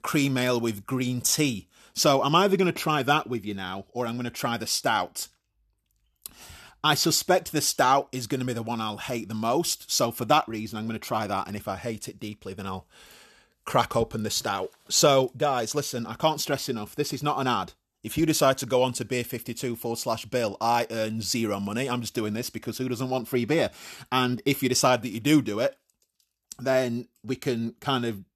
cream ale with green tea. So I'm either going to try that with you now or I'm going to try the stout. I suspect the stout is going to be the one I'll hate the most, so for that reason, I'm going to try that. And if I hate it deeply, then I'll crack open the stout. So, guys, listen, I can't stress enough: this is not an ad. If you decide to go on to beer fifty two forward slash Bill, I earn zero money. I'm just doing this because who doesn't want free beer? And if you decide that you do do it, then we can kind of